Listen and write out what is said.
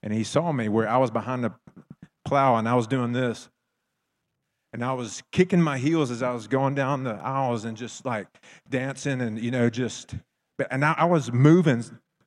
And he saw me where I was behind the plow and I was doing this. And I was kicking my heels as I was going down the aisles and just like dancing and, you know, just. And I was moving